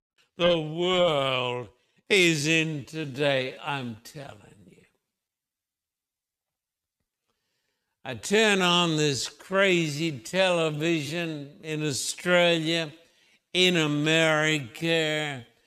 The world is in today, I'm telling you. I turn on this crazy television in Australia, in America,